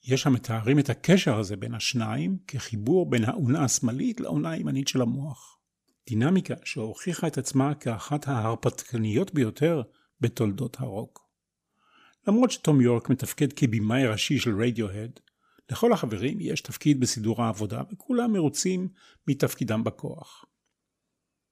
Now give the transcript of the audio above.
יש המתארים את הקשר הזה בין השניים כחיבור בין העונה השמאלית לעונה הימנית של המוח. דינמיקה שהוכיחה את עצמה כאחת ההרפתקניות ביותר בתולדות הרוק. למרות שטום יורק מתפקד כבימאי ראשי של רדיוהד, לכל החברים יש תפקיד בסידור העבודה וכולם מרוצים מתפקידם בכוח.